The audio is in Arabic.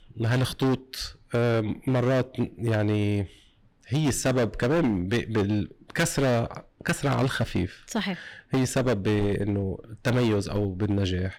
هالخطوط مرات يعني هي السبب كمان بالكسره كسره على الخفيف صحيح هي سبب بانه التميز او بالنجاح